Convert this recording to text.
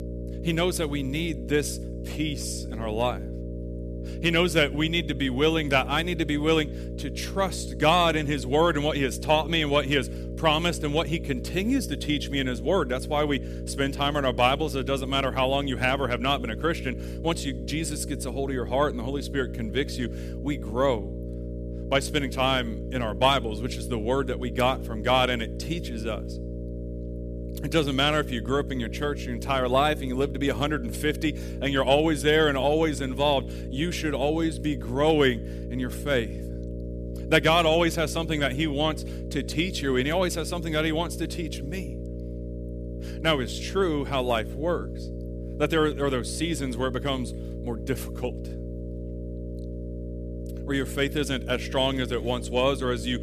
He knows that we need this peace in our life. He knows that we need to be willing, that I need to be willing to trust God in His Word and what He has taught me and what He has promised and what He continues to teach me in His Word. That's why we spend time in our Bibles. It doesn't matter how long you have or have not been a Christian. Once you, Jesus gets a hold of your heart and the Holy Spirit convicts you, we grow by spending time in our Bibles, which is the Word that we got from God, and it teaches us. It doesn't matter if you grew up in your church your entire life and you live to be 150 and you're always there and always involved. You should always be growing in your faith. That God always has something that He wants to teach you and He always has something that He wants to teach me. Now, it's true how life works that there are those seasons where it becomes more difficult. Or your faith isn't as strong as it once was, or as you